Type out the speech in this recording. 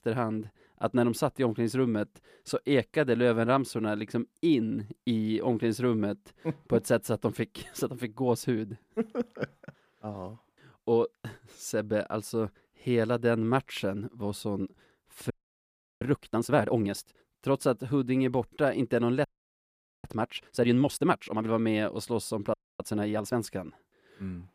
att när de satt i omklädningsrummet, så ekade lövenramsorna liksom in i omklädningsrummet, på ett sätt så att de fick, så att de fick gåshud. ah. Och Sebe alltså, hela den matchen var sån fruktansvärd ångest, Trots att Huddinge borta inte är någon lätt match så är det ju en match om man vill vara med och slåss om platserna i allsvenskan.